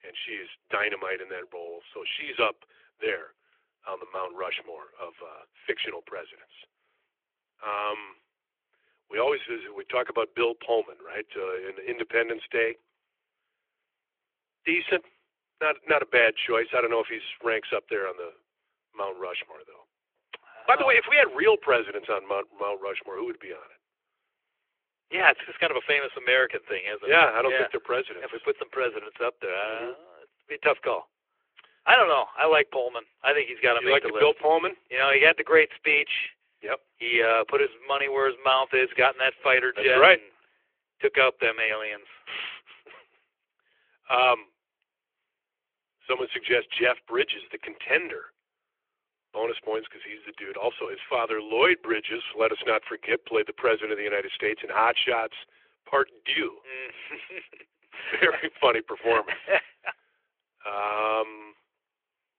And she's dynamite in that role. So she's up there. On the Mount Rushmore of uh, fictional presidents. Um, we always we talk about Bill Pullman, right? Uh, in Independence Day. Decent. Not not a bad choice. I don't know if he ranks up there on the Mount Rushmore, though. By the know. way, if we had real presidents on Mount, Mount Rushmore, who would be on it? Yeah, it's just kind of a famous American thing, isn't it? Yeah, I don't yeah. think they're presidents. Yeah, if we put some presidents up there, uh, mm-hmm. it'd be a tough call. I don't know. I like Pullman. I think he's got to make like the a list. You Like Bill Pullman. You know, he had the great speech. Yep. He uh, put his money where his mouth is, gotten that fighter jet That's right. and took out them aliens. um someone suggests Jeff Bridges, the contender. Bonus points because he's the dude. Also his father, Lloyd Bridges, let us not forget, played the president of the United States in hot shots part due. Mm. Very funny performance. um